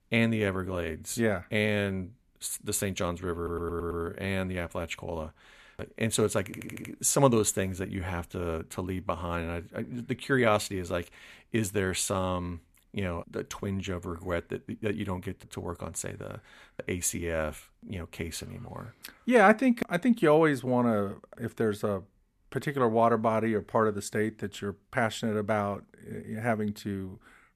and the Everglades yeah. and the St. Johns River and the Apalachicola and so it's like some of those things that you have to, to leave behind and I, I, the curiosity is like is there some you know the twinge of regret that, that you don't get to, to work on say the, the ACF, you know case anymore. Yeah, I think I think you always want to if there's a particular water body or part of the state that you're passionate about having to